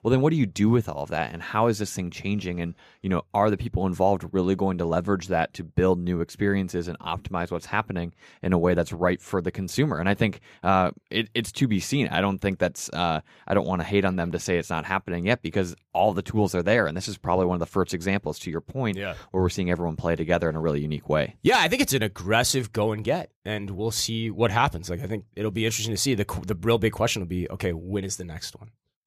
then what do you do with all of that? And how is this thing changing? And you know, are the people involved really going to leverage that to build new experiences and optimize what's happening in a way that's right for the consumer? And I I think uh, it, it's to be seen. I don't think that's, uh, I don't want to hate on them to say it's not happening yet because all the tools are there. And this is probably one of the first examples, to your point, yeah. where we're seeing everyone play together in a really unique way. Yeah, I think it's an aggressive go and get. And we'll see what happens. Like, I think it'll be interesting to see. The, the real big question will be okay, when is the next one?